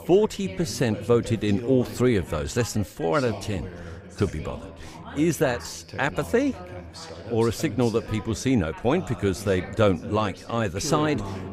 40% voted in all three of those, less than 4 out of 10 could be bothered. Is that apathy or a signal that people see no point because they don't like either side